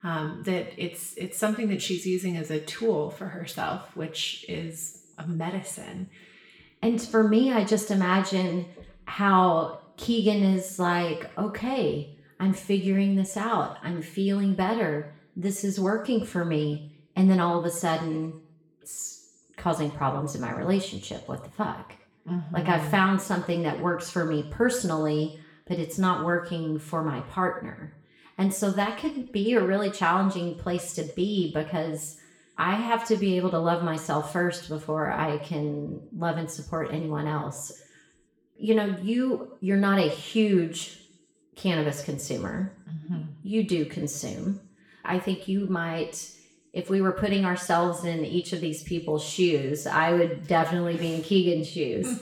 that it's it's something that she's using as a tool for herself which is a medicine and for me i just imagine how Keegan is like, okay, I'm figuring this out. I'm feeling better. This is working for me. And then all of a sudden, it's causing problems in my relationship. What the fuck? Mm-hmm. Like, I've found something that works for me personally, but it's not working for my partner. And so that could be a really challenging place to be because I have to be able to love myself first before I can love and support anyone else you know you you're not a huge cannabis consumer mm-hmm. you do consume i think you might if we were putting ourselves in each of these people's shoes i would definitely be in keegan's shoes